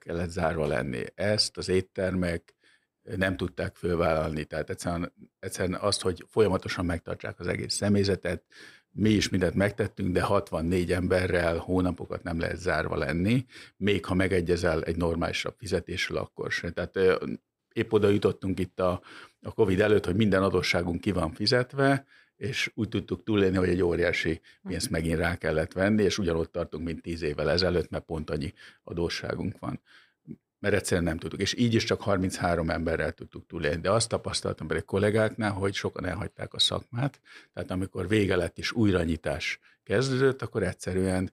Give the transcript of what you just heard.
kellett zárva lenni. Ezt az éttermek nem tudták fölvállalni. Tehát egyszerűen, egyszerűen azt, hogy folyamatosan megtartsák az egész személyzetet. Mi is mindent megtettünk, de 64 emberrel hónapokat nem lehet zárva lenni, még ha megegyezel egy normálisabb fizetésről akkor sem. Tehát épp oda jutottunk itt a COVID előtt, hogy minden adósságunk ki van fizetve, és úgy tudtuk túlélni, hogy egy óriási pénzt megint rá kellett venni, és ugyanott tartunk, mint 10 évvel ezelőtt, mert pont annyi adósságunk van mert egyszerűen nem tudtuk. És így is csak 33 emberrel tudtuk túlélni. De azt tapasztaltam pedig kollégáknál, hogy sokan elhagyták a szakmát, tehát amikor vége lett és újranyitás kezdődött, akkor egyszerűen